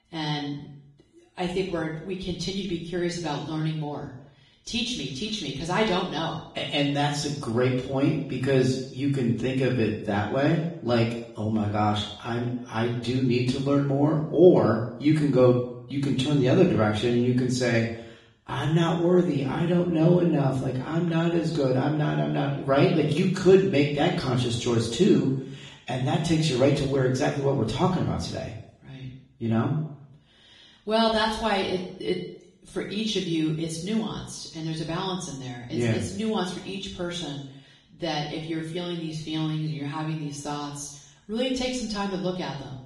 and I think we're, we continue to be curious about learning more. Teach me, teach me. Cause I don't know. And that's a great point because you can think of it that way. Like, oh my gosh, I'm, I do need to learn more. Or you can go, you can turn the other direction and you can say, I'm not worthy. I don't know enough. Like I'm not as good. I'm not, I'm not right. Like you could make that conscious choice too. And that takes you right to where exactly what we're talking about today. Right. You know? Well, that's why it, it, for each of you, it's nuanced and there's a balance in there. It's, yeah. it's nuanced for each person that if you're feeling these feelings and you're having these thoughts, really take some time to look at them.